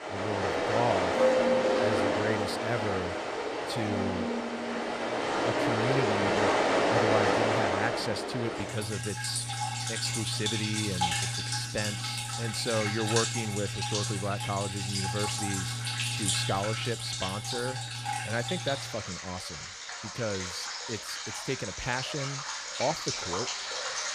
the world of golf as the greatest ever to a community that otherwise didn't have access to it because of its exclusivity and its expense. And so you're working with historically black colleges and universities to scholarship sponsor and I think that's fucking awesome because it's it's taken a passion off the court.